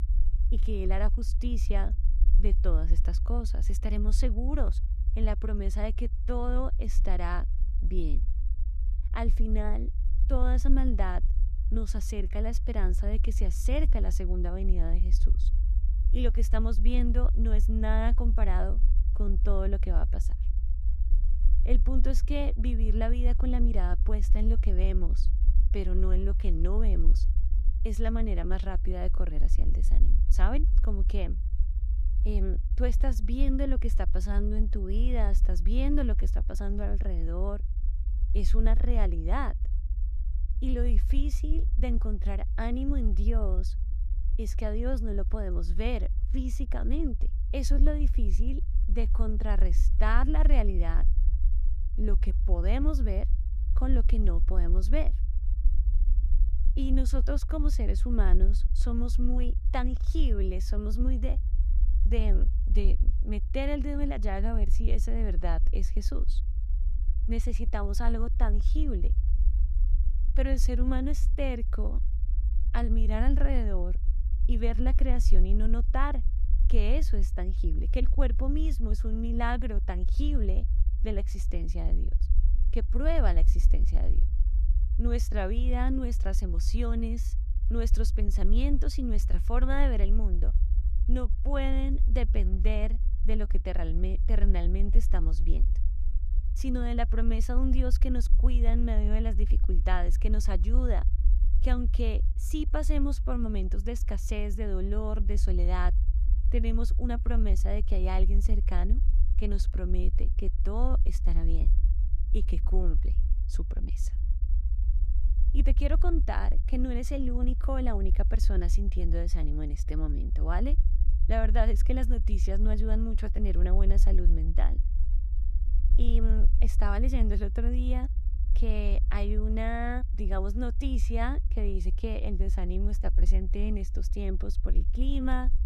y que Él hará justicia de todas estas cosas. Estaremos seguros en la promesa de que todo estará bien. Al final, toda esa maldad nos acerca la esperanza de que se acerca la segunda venida de Jesús. Y lo que estamos viendo no es nada comparado con todo lo que va a pasar. El punto es que vivir la vida con la mirada puesta en lo que vemos, pero no en lo que no vemos, es la manera más rápida de correr hacia el desánimo. ¿Saben? Como que eh, tú estás viendo lo que está pasando en tu vida, estás viendo lo que está pasando alrededor, es una realidad. Y lo difícil de encontrar ánimo en Dios es que a Dios no lo podemos ver físicamente. Eso es lo difícil de contrarrestar la realidad, lo que podemos ver, con lo que no podemos ver. Y nosotros como seres humanos somos muy tangibles, somos muy de, de, de meter el dedo en la llaga a ver si ese de verdad es Jesús. Necesitamos algo tangible. Pero el ser humano es terco al mirar alrededor y ver la creación y no notar que eso es tangible, que el cuerpo mismo es un milagro tangible de la existencia de Dios, que prueba la existencia de Dios. Nuestra vida, nuestras emociones, nuestros pensamientos y nuestra forma de ver el mundo no pueden depender de lo que terrenalmente estamos viendo sino de la promesa de un Dios que nos cuida en medio de las dificultades, que nos ayuda, que aunque sí pasemos por momentos de escasez, de dolor, de soledad, tenemos una promesa de que hay alguien cercano que nos promete que todo estará bien y que cumple su promesa. Y te quiero contar que no eres el único o la única persona sintiendo desánimo en este momento, ¿vale? La verdad es que las noticias no ayudan mucho a tener una buena salud mental. Y estaba leyendo el otro día que hay una, digamos, noticia que dice que el desánimo está presente en estos tiempos por el clima